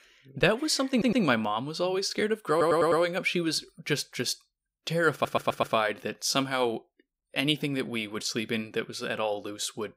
that was something my mom was always scared of growing up. She was just just terrified that somehow anything that we would sleep in that was at all loose would